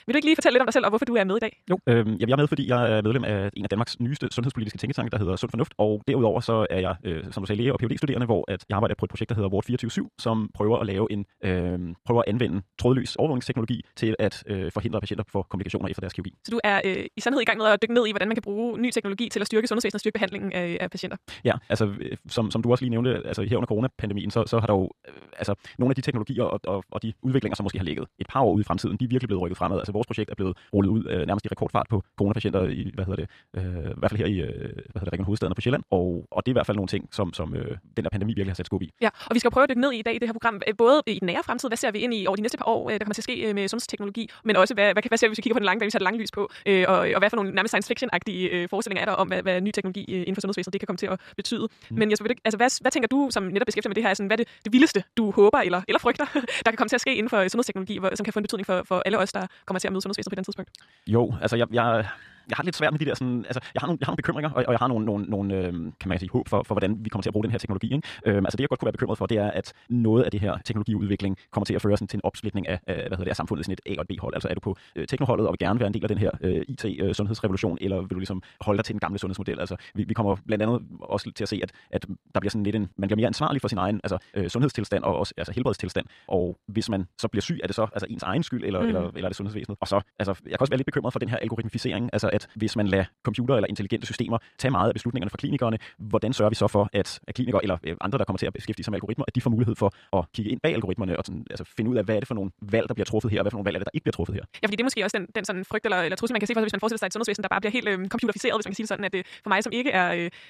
Vil du ikke lige fortælle lidt om dig selv, og hvorfor du er med i dag? Jo, øhm, jeg er med, fordi jeg er medlem af en af Danmarks nyeste sundhedspolitiske tænketanke, der hedder Sund fornuft. Og derudover så er jeg, øh, som du sagde, læge og PhD-studerende, hvor at jeg arbejder på et projekt, der hedder 24 247, som prøver at lave en. Øh, prøver at anvende. Trådløs overvågningsteknologi til at øh, forhindre patienter får komplikationer efter deres kirurgi. Så du er øh, i sandhed i gang med at dykke ned i, hvordan man kan bruge ny teknologi til at styrke sundhedsvæsenet og styrke behandlingen af, af patienter. Ja, altså øh, som, som du også lige nævnte, altså her under coronapandemien, så, så har der jo altså nogle af de teknologier og, og, og de udviklinger som måske har ligget et par år ude i fremtiden, de er virkelig blevet rykket fremad. Altså vores projekt er blevet rullet ud øh, nærmest i rekordfart på coronapatienter i hvad hedder det? Øh, i hvert fald her i øh, hvad hedder det, Region Hovedstaden og på Sjælland. Og, og det er i hvert fald nogle ting, som, som øh, den der pandemi virkelig har sat skub i. Ja, og vi skal jo prøve at dykke ned i i dag i det her program, både i den nære fremtid, hvad ser vi ind i over de næste par år, der kommer til at ske med sundhedsteknologi, men også hvad, hvad, hvad ser vi, hvis vi kigger på den lange bane, hvis vi har det lange lys på, og, og hvad for nogle nærmest science-fiction-agtige forestillinger er der om, hvad, hvad ny teknologi inden for sundhedsvæsenet det kan komme til at betyde. Mm. Men Jesper, ved du ikke, altså, hvad, hvad tænker du, som netop beskæftiger med det her, er sådan, hvad er det, det vildeste, du håber eller eller frygter, der kan komme til at ske inden for sundhedsteknologi, som kan få en betydning for for alle os, der kommer til at møde sundhedsvæsenet på et andet tidspunkt. Jo, altså, jeg. jeg... Jeg har det lidt svært med de der, sådan, altså, jeg har, nogle, jeg har nogle bekymringer, og, og jeg har nogle, nogle, nogle øh, kan man sige, håb for, for, hvordan vi kommer til at bruge den her teknologi, ikke? Øh, Altså, det jeg godt kunne være bekymret for, det er, at noget af det her teknologiudvikling kommer til at føre sådan, til en opsplitning af, af, hvad hedder det, af samfundet i et A- og et B-hold. Altså, er du på øh, teknoholdet og vil gerne være en del af den her øh, IT-sundhedsrevolution, øh, eller vil du ligesom holde dig til den gamle sundhedsmodel, altså, vi kommer blandt andet også til at se at, at der bliver sådan lidt en man bliver mere ansvarlig for sin egen altså, øh, sundhedstilstand og også altså helbredstilstand og hvis man så bliver syg er det så altså ens egen skyld eller, mm. eller eller er det sundhedsvæsenet og så altså jeg kan også være lidt bekymret for den her algoritmificering, altså at hvis man lader computer eller intelligente systemer tage meget af beslutningerne fra klinikerne. Hvordan sørger vi så for, at klinikere eller andre, der kommer til at beskæftige sig med algoritmer, at de får mulighed for at kigge ind bag algoritmerne og sådan, altså finde ud af, hvad er det for nogle valg, der bliver truffet her, og hvad for nogle valg er det, der ikke bliver truffet her? Ja, fordi det er måske også den, den sådan frygt eller, eller trussel, man kan se for sig, hvis man forestiller sig et sundhedsvæsen, der bare bliver helt øh, computeriseret hvis man kan sige det sådan, at det øh, for mig, som ikke er,